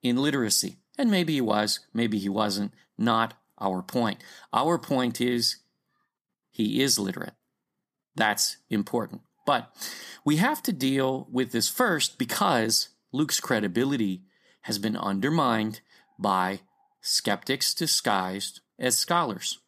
in literacy. And maybe he was, maybe he wasn't. Not our point. Our point is he is literate. That's important. But we have to deal with this first because Luke's credibility has been undermined by skeptics disguised as scholars